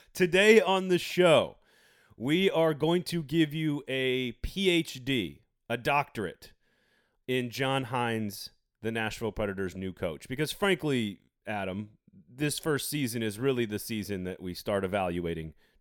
Today on the show, we are going to give you a PhD, a doctorate in John Hines, the Nashville Predators' new coach, because frankly. Adam, this first season is really the season that we start evaluating